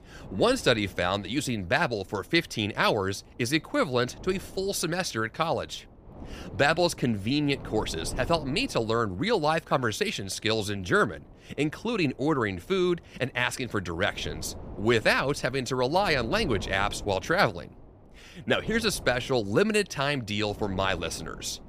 One study found that using Babel for 15 hours is equivalent to a full semester at college. Babel's convenient courses have helped me to learn real-life conversation skills in German, including ordering food and asking for directions, without having to rely on language apps while traveling. Now here's a special limited time deal for my listeners.